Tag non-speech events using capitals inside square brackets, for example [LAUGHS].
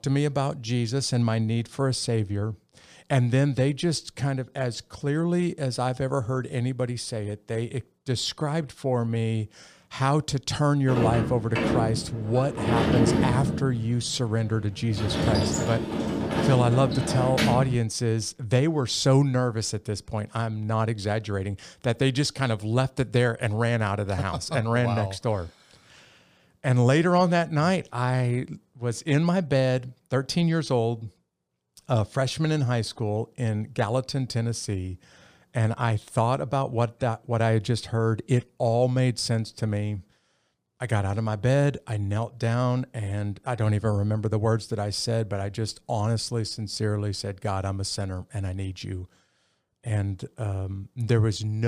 to me about Jesus and my need for a savior. And then they just kind of, as clearly as I've ever heard anybody say it, they it described for me how to turn your life over to Christ, what happens after you surrender to Jesus Christ. But Phil, I love to tell audiences they were so nervous at this point. I'm not exaggerating that they just kind of left it there and ran out of the house and ran [LAUGHS] wow. next door. And later on that night, I was in my bed 13 years old a freshman in high school in gallatin tennessee and i thought about what that what i had just heard it all made sense to me i got out of my bed i knelt down and i don't even remember the words that i said but i just honestly sincerely said god i'm a sinner and i need you and um, there was